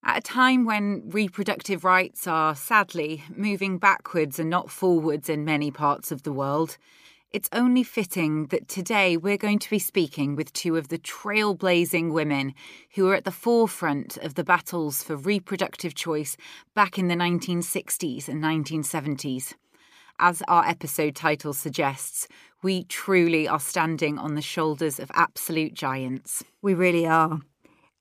At a time when reproductive rights are sadly moving backwards and not forwards in many parts of the world, it's only fitting that today we're going to be speaking with two of the trailblazing women who were at the forefront of the battles for reproductive choice back in the 1960s and 1970s. As our episode title suggests, we truly are standing on the shoulders of absolute giants. We really are